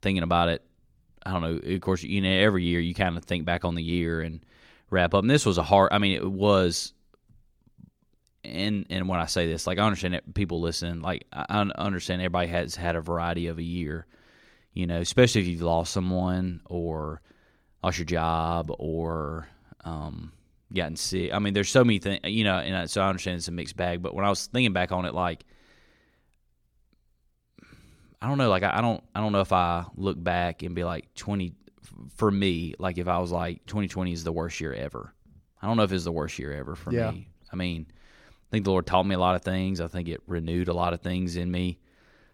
thinking about it i don't know of course you know every year you kind of think back on the year and wrap up and this was a hard i mean it was and and when i say this like i understand that people listen like i, I understand everybody has had a variety of a year you know especially if you've lost someone or lost your job or um Gotten sick. I mean, there's so many things, you know. And so I understand it's a mixed bag. But when I was thinking back on it, like, I don't know. Like, I don't, I don't know if I look back and be like, twenty for me. Like, if I was like, twenty twenty is the worst year ever. I don't know if it's the worst year ever for yeah. me. I mean, I think the Lord taught me a lot of things. I think it renewed a lot of things in me.